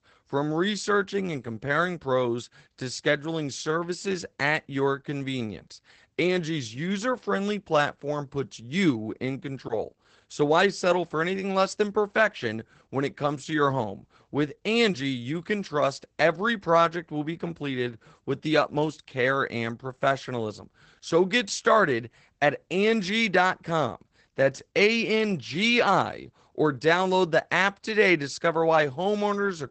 from researching and comparing pros to scheduling services at your convenience. Angie's user friendly platform puts you in control. So, why settle for anything less than perfection when it comes to your home? With Angie, you can trust every project will be completed with the utmost care and professionalism. So get started at angie.com. That's A-N-G-I, or download the app today, to discover why homeowners